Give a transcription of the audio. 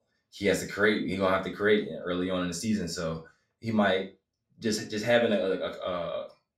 he has to create he gonna have to create early on in the season so he might just just having a, a, a